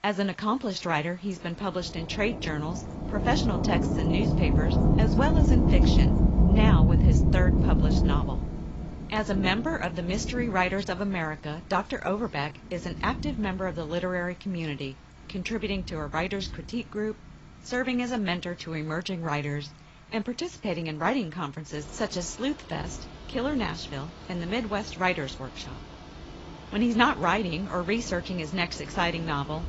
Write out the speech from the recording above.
As an accomplished writer, he's been published in trade journals, professional texts, and newspapers, as well as in fiction, now with his third published novel. As a member of the Mystery Writers of America, Dr. Overbeck is an active member of the literary community contributing to a writers critique group serving as a mentor to emerging writers and participating in writing conferences such as sleuthfest killer nashville and the midwest writers workshop. when he's not writing or researching his next exciting novel